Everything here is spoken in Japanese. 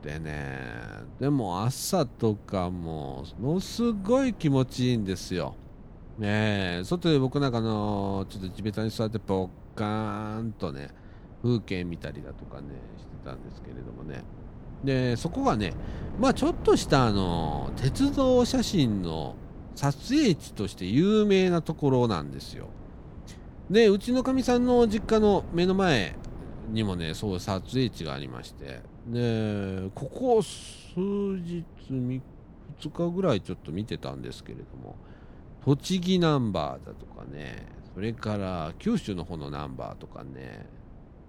てねでも朝とかものすごい気持ちいいんですよねえ外で僕なんかのちょっと地べたに座ってぽカかんとね風景見たりだとかねしてたんですけれどもねでそこがね、まあ、ちょっとしたあの鉄道写真の撮影地として有名なところなんですよ。でうちのかみさんの実家の目の前にもね、そういう撮影地がありまして、でここ数日、2日ぐらいちょっと見てたんですけれども、栃木ナンバーだとかね、それから九州の方のナンバーとかね